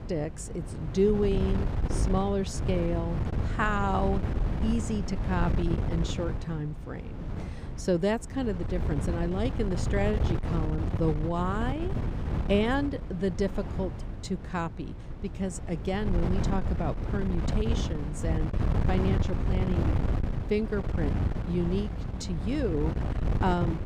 it's doing, smaller scale, how, Easy to copy and short time frame. So that's kind of the difference. And I like in the strategy column the why and the difficult to copy. Because again, when we talk about permutations and financial planning fingerprint unique to you, um,